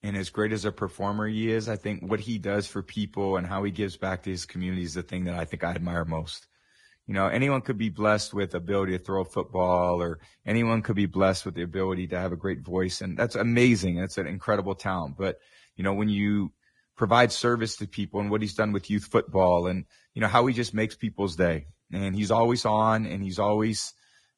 and as great as a performer he is, I think what he does for people and how he gives back to his community is the thing that I think I admire most. You know, anyone could be blessed with ability to throw a football, or anyone could be blessed with the ability to have a great voice, and that's amazing. That's an incredible talent. But you know, when you provide service to people, and what he's done with youth football, and you know how he just makes people's day, and he's always on, and he's always